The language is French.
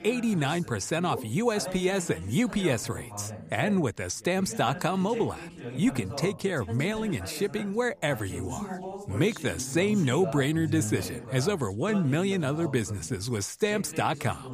89% off USPS and UPS rates. And with the Stamps.com mobile app, you can take care of mailing and shipping wherever you are. Make the same no brainer decision as over 1 million other businesses with Stamps.com.